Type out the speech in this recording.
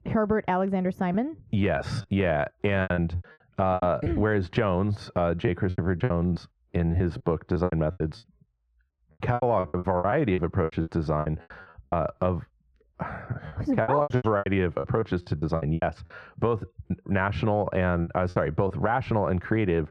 Herbert Alexander Simon? Yes. Yeah. And uh, whereas Jones, uh, J. Christopher Jones, in his book Design Methods, cataloged a variety of approaches to design. Uh, of cataloged a variety of approaches to design. Yes, both national and uh, sorry, both rational and creative,